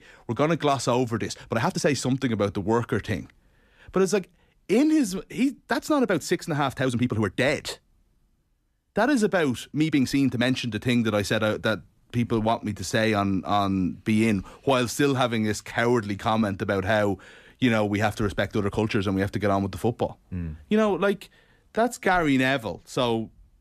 we're gonna gloss over this but I have to say something about the worker thing but it's like in his he that's not about six and a half thousand people who are dead that is about me being seen to mention the thing that I said out uh, that people want me to say on on be in while still having this cowardly comment about how you know we have to respect other cultures and we have to get on with the football mm. you know like that's Gary Neville so